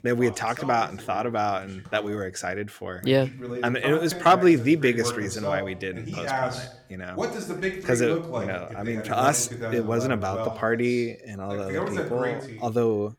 that we had talked about and thought about and that we were excited for yeah i mean it was probably the biggest reason why we didn't postpone it you know because it you know i mean to us it wasn't about the party and all the other people although